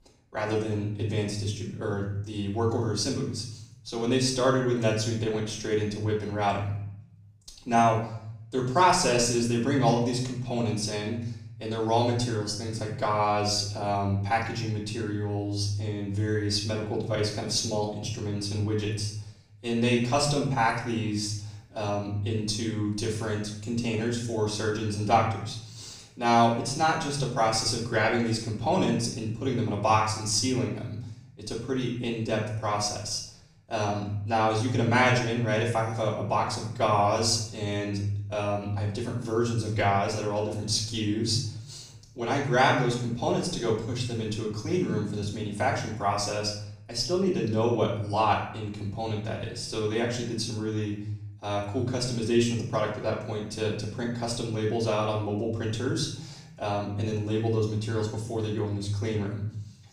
rather than advanced distribu- or the work order assemblies. So when they started with NetSuite, they went straight into whip and routing. Now, their process is they bring all of these components in and their raw materials, things like gauze, um, packaging materials, and various medical device kind of small instruments and widgets. And they custom pack these um, into different containers for surgeons and doctors. Now, it's not just a process of grabbing these components and putting them in a box and sealing them. It's a pretty in depth process. Um, now, as you can imagine, right, if I have a, a box of gauze and um, I have different versions of gauze that are all different SKUs, when I grab those components to go push them into a clean room for this manufacturing process, I still need to know what lot in component that is. So they actually did some really uh, cool customization of the product at that point to, to print custom labels out on mobile printers um, and then label those materials before they go in this clean room